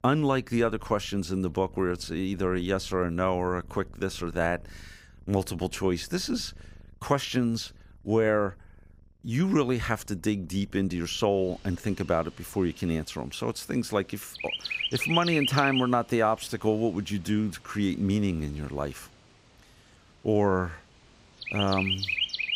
Unlike the other questions in the book, where it's either a yes or a no or a quick this or that, multiple choice, this is questions where you really have to dig deep into your soul and think about it before you can answer them. So it's things like if if money and time were not the obstacle, what would you do to create meaning in your life? Or um,